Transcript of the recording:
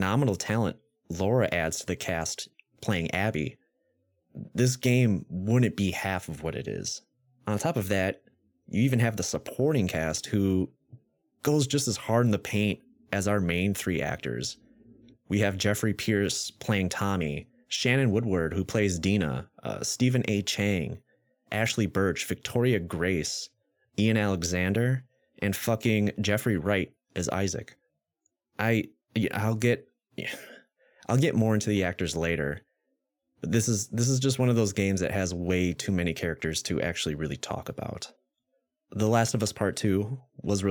talent Laura adds to the cast playing Abby, this game wouldn't be half of what it is. On top of that, you even have the supporting cast who goes just as hard in the paint as our main three actors we have jeffrey pierce playing tommy shannon woodward who plays dina uh, stephen a chang ashley birch victoria grace ian alexander and fucking jeffrey wright as isaac I, I'll, get, I'll get more into the actors later but this is, this is just one of those games that has way too many characters to actually really talk about the last of us part 2 was